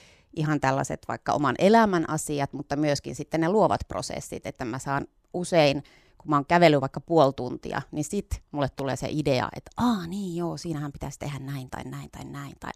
ihan tällaiset vaikka oman elämän asiat, mutta myöskin sitten ne luovat prosessit, että mä saan usein, kun mä oon kävellyt vaikka puoli tuntia, niin sit mulle tulee se idea, että aa niin joo, siinähän pitäisi tehdä näin tai näin tai näin, tai